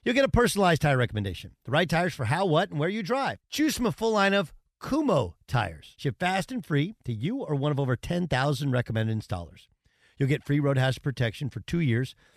You'll get a personalized tire recommendation. The right tires for how, what and where you drive. Choose from a full line of Kumo tires. Ship fast and free to you or one of over 10,000 recommended installers. You'll get free road hazard protection for two years.